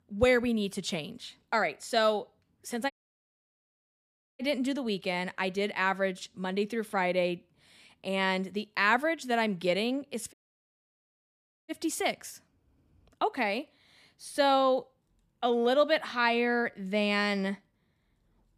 where we need to change all right so since I didn't do the weekend, I did average Monday through Friday, and the average that I'm getting is 56. Okay. So a little bit higher than